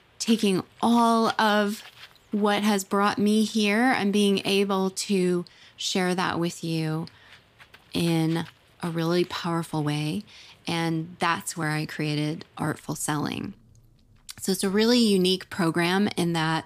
taking all of what has brought me here and being able to share that with you in a really powerful way and that's where I created artful selling. So it's a really unique program in that